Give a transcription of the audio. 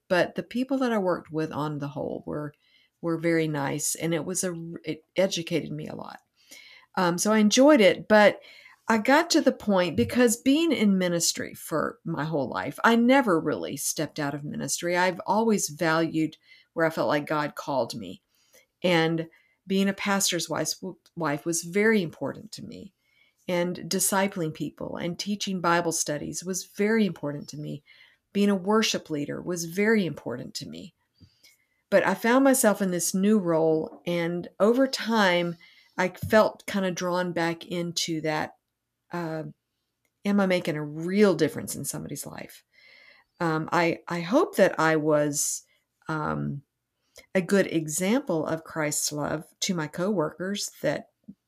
but the people that i worked with on the whole were were very nice and it was a it educated me a lot um, so i enjoyed it but i got to the point because being in ministry for my whole life i never really stepped out of ministry i've always valued where i felt like god called me and being a pastor's wife, wife was very important to me and discipling people and teaching Bible studies was very important to me. Being a worship leader was very important to me. But I found myself in this new role, and over time, I felt kind of drawn back into that. Uh, am I making a real difference in somebody's life? Um, I, I hope that I was um, a good example of Christ's love to my coworkers that